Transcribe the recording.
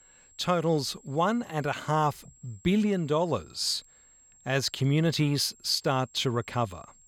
totals one and a half billion dollars as communities start to recover.